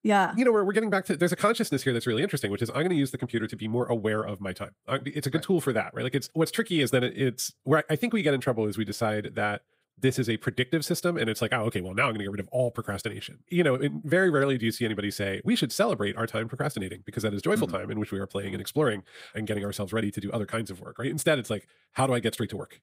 Yeah. You know, we're, we're getting back to there's a consciousness here that's really interesting, which is I'm going to use the computer to be more aware of my time. I, it's a good right. tool for that, right? Like, it's what's tricky is then it, it's where I, I think we get in trouble is we decide that. This is a predictive system. And it's like, oh, okay, well, now I'm going to get rid of all procrastination. You know, and very rarely do you see anybody say, we should celebrate our time procrastinating because that is joyful mm-hmm. time in which we are playing and exploring and getting ourselves ready to do other kinds of work, right? Instead, it's like, how do I get straight to work